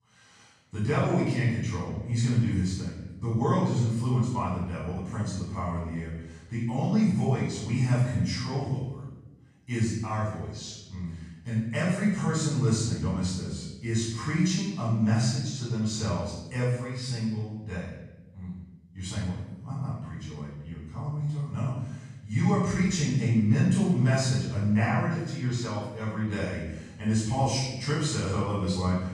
The devil we can't control. He's going to do his thing. The world is influenced by the devil, the prince of the power of the air. The only voice we have control over is our voice. Hmm. And every person listening, don't miss this, is preaching a message to themselves every single day. Hmm. You're saying what? Well, I'm not a preacher like you and Colin. What are you talking about? No, no. You are preaching a mental message, a narrative to yourself every day. And as Paul Sh- Tripp says, I love this line,